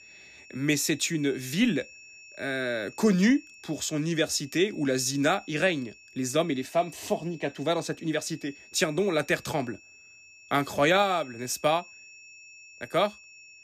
Mais c'est une ville euh, connue pour son université où la Zina y règne. Les hommes et les femmes forniquent à tout va dans cette université. Tiens, donc, la terre tremble. Incroyable, n'est-ce pas D'accord